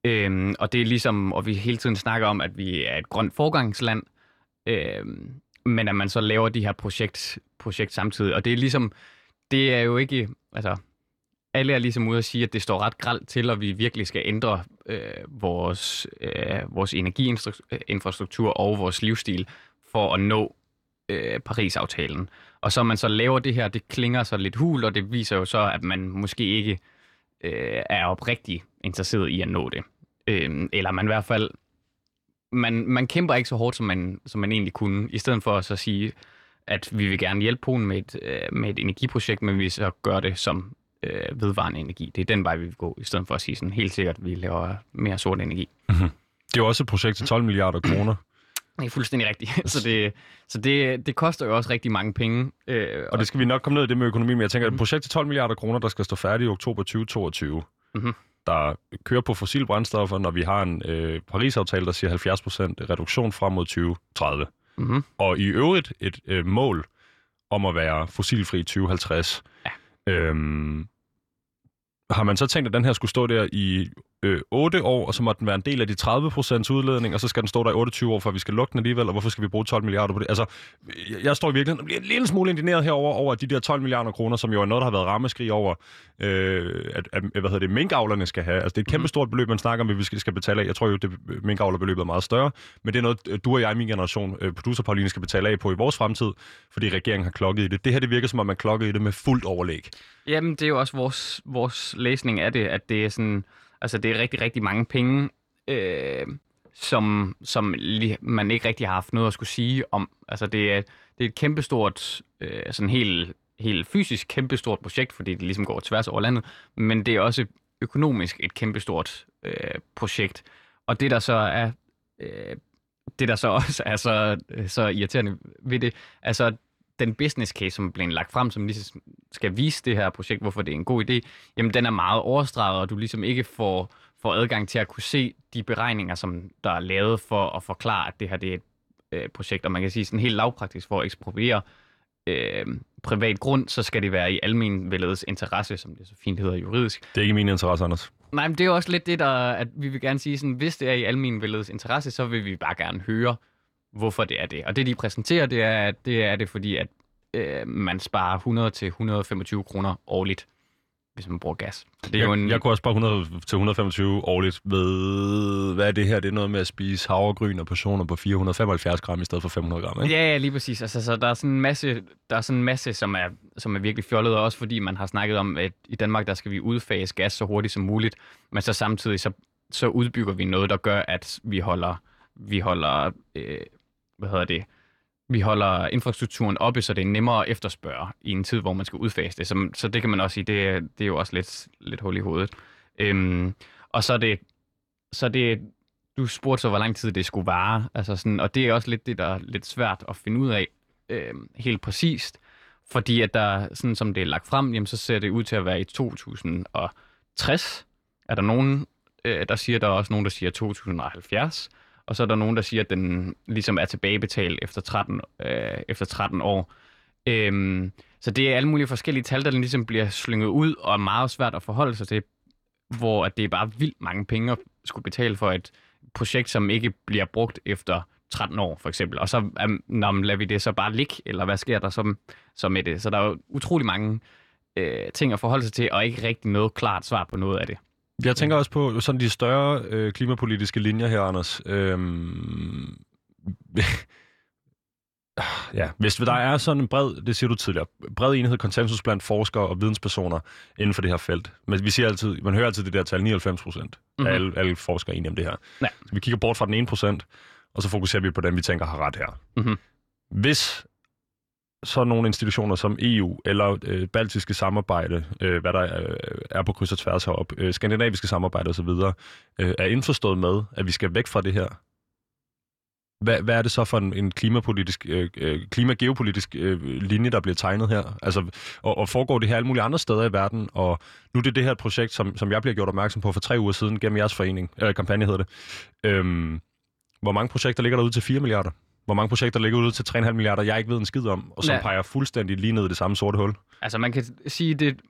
Øh, og det er ligesom, og vi hele tiden snakker om, at vi er et grønt forgangsland, øh, men at man så laver de her projekt, projekt samtidig. Og det er ligesom, det er jo ikke, altså, alle er ligesom ude og sige, at det står ret til, at vi virkelig skal ændre øh, vores øh, vores energiinfrastruktur og vores livsstil for at nå øh, Paris-aftalen. Og så man så laver det her, det klinger så lidt hul, og det viser jo så, at man måske ikke øh, er oprigtigt interesseret i at nå det. Øh, eller man i hvert fald, man, man kæmper ikke så hårdt, som man, som man egentlig kunne, i stedet for så at sige, at vi vil gerne hjælpe Polen med et, med et energiprojekt, men vi så gør det som øh, vedvarende energi. Det er den vej, vi vil gå, i stedet for at sige sådan, helt sikkert, at vi laver mere sort energi. Det er også et projekt til 12 milliarder kroner. Det er fuldstændig rigtigt. Så det, så det, det koster jo også rigtig mange penge. Øh, og, og det skal også... vi nok komme ned i, det med økonomi, men jeg tænker, mm-hmm. at et projekt til 12 milliarder kroner, der skal stå færdigt i oktober 2022. Mm-hmm der kører på fossile brændstoffer, når vi har en øh, Paris-aftale, der siger 70% reduktion frem mod 2030. Mm-hmm. Og i øvrigt et øh, mål om at være fossilfri i 2050. Ja. Øhm, har man så tænkt, at den her skulle stå der i. 8 år, og så må den være en del af de 30 procents udledning, og så skal den stå der i 28 år, for at vi skal lukke den alligevel, og hvorfor skal vi bruge 12 milliarder på det? Altså, jeg, jeg står i virkeligheden en lille smule indineret herover over de der 12 milliarder kroner, som jo er noget, der har været rammeskrig over, øh, at, at, at, hvad hedder det, minkavlerne skal have. Altså, det er et kæmpe stort beløb, man snakker om, at vi skal, skal, betale af. Jeg tror jo, at minkavlerbeløbet er meget større, men det er noget, du og jeg, min generation, producer Pauline, skal betale af på i vores fremtid, fordi regeringen har klokket i det. Det her det virker som om, man klokker i det med fuldt overlæg. Jamen, det er jo også vores, vores læsning af det, at det er sådan, Altså det er rigtig rigtig mange penge, øh, som som man ikke rigtig har haft noget at skulle sige om. Altså det er det er et kæmpestort øh, sådan helt helt fysisk kæmpestort projekt, fordi det ligesom går tværs over landet. Men det er også økonomisk et kæmpestort øh, projekt. Og det der så er øh, det der så også er så, så irriterende ved det. Altså den business case, som bliver lagt frem, som ligesom at vise det her projekt, hvorfor det er en god idé, jamen den er meget overstreget, og du ligesom ikke får, får adgang til at kunne se de beregninger, som der er lavet for at forklare, at det her det er et projekt, og man kan sige sådan helt lavpraktisk, for at eksprobere øh, privat grund, så skal det være i allmæn interesse, som det så fint hedder juridisk. Det er ikke min interesse, Anders. Nej, men det er også lidt det, der, at vi vil gerne sige, sådan, hvis det er i allmæn interesse, så vil vi bare gerne høre, hvorfor det er det. Og det de præsenterer, det er, at det, det er det, fordi at man sparer 100 til 125 kroner årligt, hvis man bruger gas. Det er jo jeg, jeg, kunne også spare 100 til 125 årligt ved, hvad er det her? Det er noget med at spise havregryn og personer på 475 gram i stedet for 500 gram, ikke? Ja? Ja, ja, lige præcis. Altså, så der er sådan en masse, der er sådan en masse som, er, som er virkelig fjollet, også fordi man har snakket om, at i Danmark, der skal vi udfase gas så hurtigt som muligt, men så samtidig så, så udbygger vi noget, der gør, at vi holder... Vi holder øh, hvad hedder det? Vi holder infrastrukturen oppe, så det er nemmere at efterspørge i en tid, hvor man skal udfase det. Så, så det kan man også sige, det, det er jo også lidt, lidt hul i hovedet. Øhm, og så er, det, så er det, du spurgte så, hvor lang tid det skulle vare. Altså og det er også lidt det, der lidt svært at finde ud af øhm, helt præcist. Fordi at der, sådan som det er lagt frem, jamen, så ser det ud til at være i 2060. Er der nogen, øh, der siger, der er også nogen, der siger 2070 og så er der nogen, der siger, at den ligesom er tilbagebetalt efter 13, øh, efter 13 år. Øhm, så det er alle mulige forskellige tal, der ligesom bliver slynget ud og er meget svært at forholde sig til, hvor det er bare vildt mange penge at skulle betale for et projekt, som ikke bliver brugt efter 13 år for eksempel. Og så øh, når man lader vi det så bare ligge, eller hvad sker der så, så med det? Så der er jo utrolig mange øh, ting at forholde sig til, og ikke rigtig noget klart svar på noget af det. Jeg tænker også på sådan de større øh, klimapolitiske linjer her, Anders. Øhm... ja, hvis der er sådan en bred, det siger du tidligere, bred enhed, konsensus blandt forskere og videnspersoner inden for det her felt. Men vi ser altid, Man hører altid det der tal, 99 procent mm-hmm. alle, alle forskere er enige om det her. Så vi kigger bort fra den ene procent, og så fokuserer vi på dem, vi tænker har ret her. Mm-hmm. Hvis så nogle institutioner som EU eller øh, baltiske samarbejde, øh, hvad der er på kryds og tværs heroppe, øh, skandinaviske samarbejde osv., øh, er indforstået med, at vi skal væk fra det her. Hva, hvad er det så for en, en klimapolitisk, øh, klimageopolitisk øh, linje, der bliver tegnet her? Altså, og, og foregår det her alle mulige andre steder i verden, og nu det er det det her projekt, som, som jeg bliver gjort opmærksom på for tre uger siden, gennem jeres forening, eller øh, kampagne hedder det, øhm, hvor mange projekter ligger derude til 4 milliarder? hvor mange projekter ligger ude til 3,5 milliarder, jeg ikke ved en skid om, og så ja. peger fuldstændig lige ned i det samme sorte hul. Altså man kan sige, det,